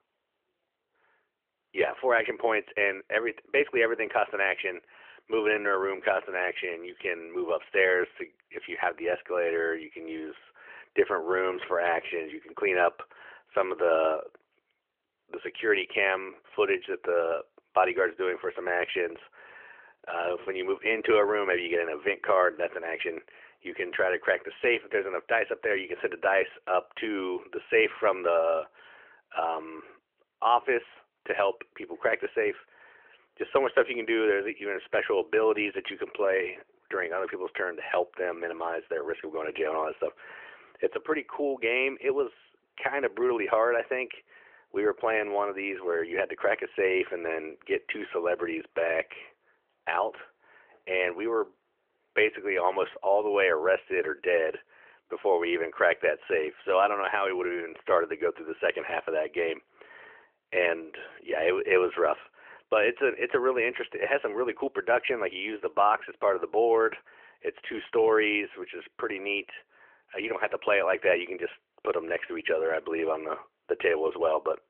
Yeah, four action points, and every basically everything costs an action. Moving into a room costs an action. You can move upstairs to if you have the escalator. You can use different rooms for actions. You can clean up some of the the security cam footage that the bodyguard's doing for some actions. Uh, when you move into a room, maybe you get an event card. That's an action. You can try to crack the safe if there's enough dice up there. You can send a dice up to the safe from the um, office to help people crack the safe. There's so much stuff you can do. There's even special abilities that you can play during other people's turn to help them minimize their risk of going to jail and all that stuff. It's a pretty cool game. It was kind of brutally hard, I think. We were playing one of these where you had to crack a safe and then get two celebrities back out. And we were basically almost all the way arrested or dead before we even cracked that safe. So I don't know how we would have even started to go through the second half of that game. And yeah, it, it was rough. But it's a, it's a really interesting, it has some really cool production. Like you use the box as part of the board. It's two stories, which is pretty neat. Uh, you don't have to play it like that. You can just put them next to each other, I believe, on the, the table as well. But